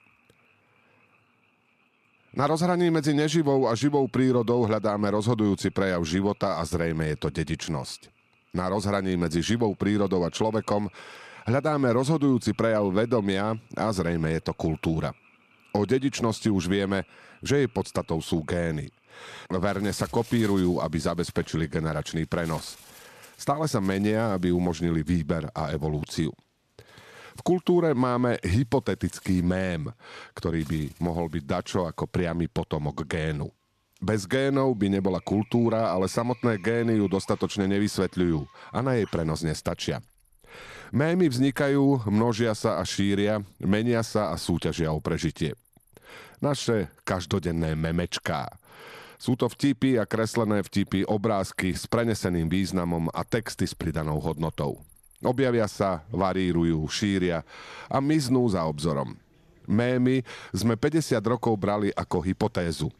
Na rozhraní medzi neživou a živou prírodou hľadáme rozhodujúci prejav života a zrejme je to dedičnosť. Na rozhraní medzi živou prírodou a človekom hľadáme rozhodujúci prejav vedomia a zrejme je to kultúra. O dedičnosti už vieme, že jej podstatou sú gény. Verne sa kopírujú, aby zabezpečili generačný prenos. Stále sa menia, aby umožnili výber a evolúciu. V kultúre máme hypotetický mém, ktorý by mohol byť dačo ako priamy potomok génu. Bez génov by nebola kultúra, ale samotné gény ju dostatočne nevysvetľujú a na jej prenos nestačia. Mémy vznikajú, množia sa a šíria, menia sa a súťažia o prežitie. Naše každodenné memečka sú to vtipy a kreslené vtipy obrázky s preneseným významom a texty s pridanou hodnotou. Objavia sa, varírujú, šíria a miznú za obzorom. Mémy sme 50 rokov brali ako hypotézu.